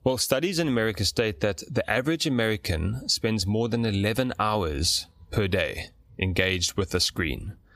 well studies in america state that the average american spends more than 11 hours per day engaged with a screen